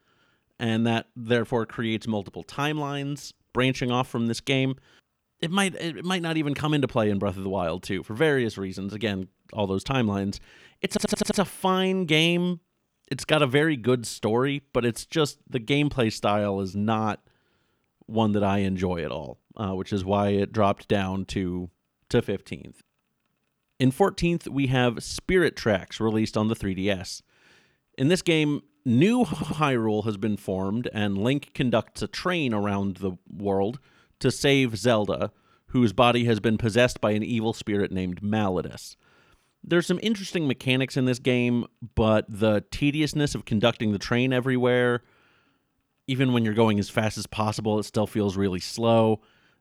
and that therefore creates multiple timelines branching off from this game. It might it might not even come into play in Breath of the Wild too for various reasons. Again, all those timelines. It's a fine game. It's got a very good story, but it's just the gameplay style is not one that I enjoy at all, uh, which is why it dropped down to to fifteenth. In 14th, we have Spirit Tracks released on the 3DS. In this game, new Hyrule has been formed, and Link conducts a train around the world to save Zelda, whose body has been possessed by an evil spirit named Maladus. There's some interesting mechanics in this game, but the tediousness of conducting the train everywhere, even when you're going as fast as possible, it still feels really slow,